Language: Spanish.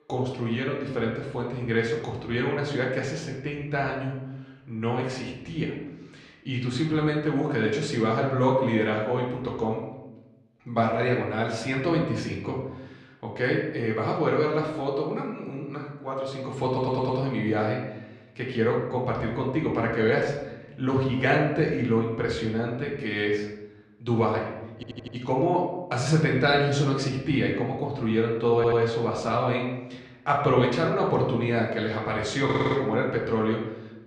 construyeron diferentes fuentes de ingresos, construyeron una ciudad que hace 70 años no existía. Y tú simplemente buscas, de hecho, si vas al blog liderazgoy.com barra diagonal 125, okay, eh, vas a poder ver las fotos, una, unas cuatro o cinco fotos de mi viaje que quiero compartir contigo para que veas lo gigante y lo impresionante que es Dubái. Y cómo hace 70 años eso no existía y cómo construyeron todo eso basado en aprovechar una oportunidad que les apareció como era el petróleo,